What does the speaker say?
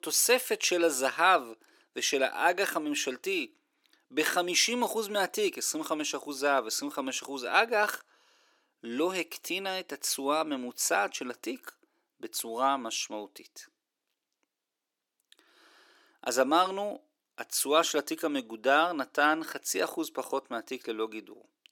תוספת של הזהב ושל האג"ח הממשלתי ב-50% מהתיק, 25% זהב, 25% אג"ח, לא הקטינה את התשואה הממוצעת של התיק בצורה משמעותית. אז אמרנו, התשואה של התיק המגודר נתן חצי אחוז פחות מהתיק ללא גידור.